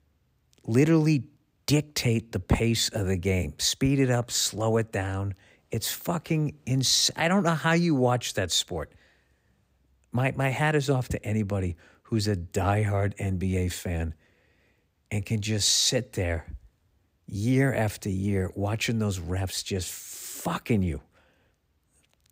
literally dictate the pace of the game, speed it up, slow it down. It's fucking ins- I don't know how you watch that sport. My, my hat is off to anybody who's a diehard NBA fan and can just sit there year after year watching those refs just fucking you.